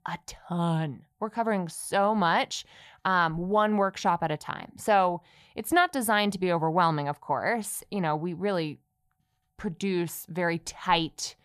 a ton we're covering so much um, one workshop at a time so it's not designed to be overwhelming of course you know we really produce very tight